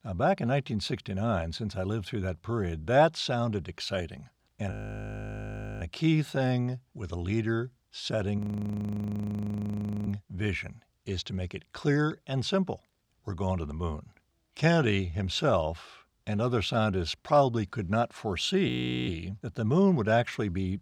now back in 1969 since i lived through that period that sounded exciting and a key thing with a leader setting vision is to make it clear and simple we're going to the moon kennedy himself and other scientists probably could not foresee that the moon would actually be